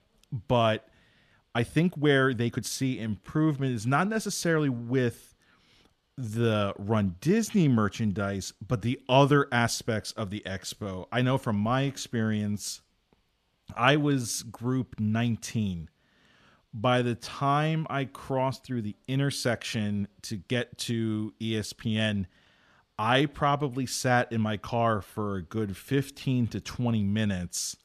but I think where they could see improvement is not necessarily with the run Disney merchandise, but the other aspects of the expo. I know from my experience, I was group 19. By the time I crossed through the intersection to get to ESPN, I probably sat in my car for a good 15 to 20 minutes,